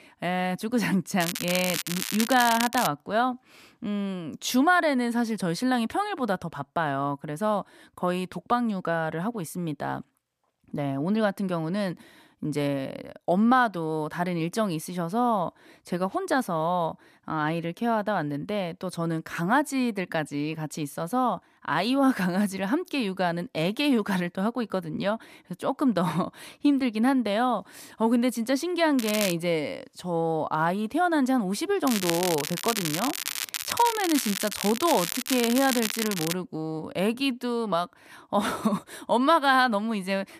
에. 아주구장창 예 육아하다 왔고요 음~ 주말에는 사실 저희 신랑이 평일보다 더 바빠요 그래서 거의 독박 육아를 하고 있습니다 네 오늘 같은 경우는 이제 엄마도 다른 일정이 있으셔서 제가 혼자서 아이를 케어하다 왔는데 또 저는 강아지들까지 같이 있어서 아이와 강아지를 함께 육아하는 애기 육아를 또 하고 있거든요. 그래서 조금 더 힘들긴 한데요. 어 근데 진짜 신기한 게 이제 저 아이 태어난 지한 50일 정도 됐거든요. 처음에는 진짜 저도 어떻게 해야 될지를 모르고, 애기도 막, 어, 엄마가 너무 이제